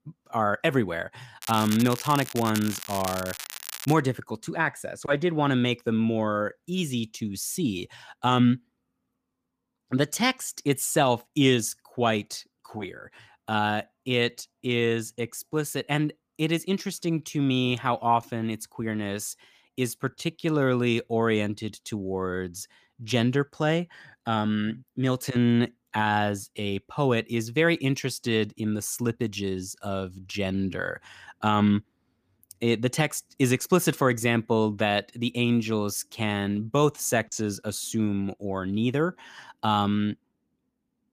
are everywhere um, miltonic ones are more difficult to access so i did want to make them more easy to see um the text itself is quite queer uh it is explicit and it is interesting to me how often its queerness is particularly oriented towards gender play um milton as a poet, is very interested in the slippages of gender. Um, it, the text is explicit, for example, that the angels can both sexes assume or neither um,